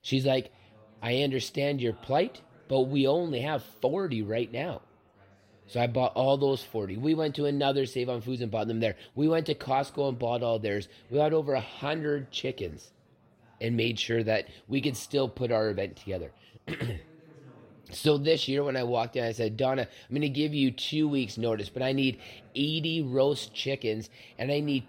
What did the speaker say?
She's like, I understand your plight, but we only have 40 right now. So, I bought all those 40. We went to another Save on Foods and bought them there. We went to Costco and bought all theirs. We had over 100 chickens and made sure that we could still put our event together. so, this year when I walked in, I said, Donna, I'm going to give you two weeks' notice, but I need 80 roast chickens and I need